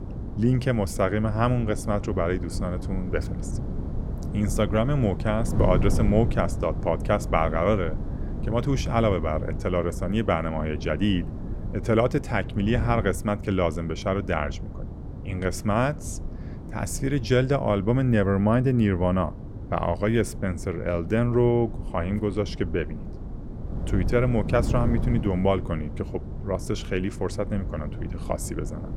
لینک مستقیم همون قسمت رو برای دوستانتون بفرستید اینستاگرام موکست به آدرس موکست که ما توش علاوه بر اطلاع رسانی برنامه های جدید اطلاعات تکمیلی هر قسمت که لازم بشه رو درج میکنیم این قسمت تصویر جلد آلبوم Nevermind نیروانا و آقای سپنسر الدن رو خواهیم گذاشت که ببینید. توییتر موکس رو هم میتونید دنبال کنید که خب راستش خیلی فرصت نمیکنن توییت خاصی بزنم.